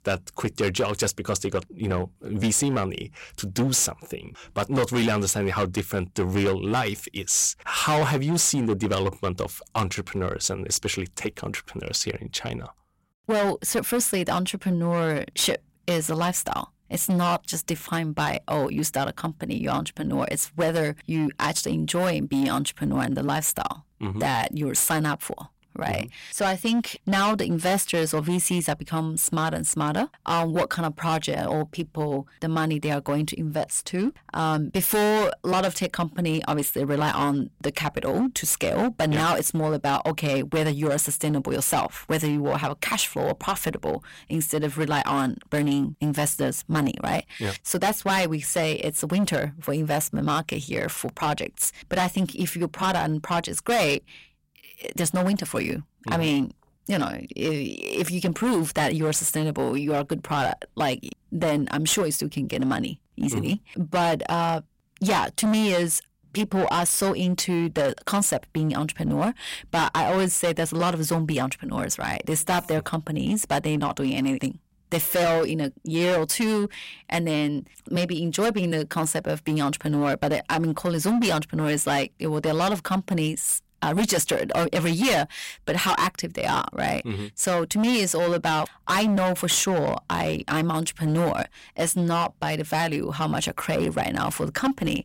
that quit their job just because they got, you know, VC money to do something, but not really understanding how different the real life is. How have you seen the development of entrepreneurs and especially tech entrepreneurs? here in china well so firstly the entrepreneurship is a lifestyle it's not just defined by oh you start a company you're an entrepreneur it's whether you actually enjoy being an entrepreneur and the lifestyle mm-hmm. that you sign up for right mm-hmm. so i think now the investors or vcs have become smarter and smarter on what kind of project or people the money they are going to invest to um, before a lot of tech companies obviously rely on the capital to scale but yeah. now it's more about okay whether you are sustainable yourself whether you will have a cash flow or profitable instead of rely on burning investors money right yeah. so that's why we say it's a winter for investment market here for projects but i think if your product and project is great there's no winter for you. Mm-hmm. I mean, you know, if, if you can prove that you are sustainable, you are a good product. Like, then I'm sure you still can get the money easily. Mm-hmm. But, uh, yeah, to me, is people are so into the concept of being entrepreneur. But I always say there's a lot of zombie entrepreneurs, right? They stop their companies, but they're not doing anything. They fail in a year or two, and then maybe enjoy being the concept of being an entrepreneur. But I mean, calling it zombie entrepreneur is like well, there are a lot of companies. Uh, registered every year, but how active they are, right? Mm-hmm. So to me, it's all about I know for sure I, I'm an entrepreneur. It's not by the value how much I create right now for the company.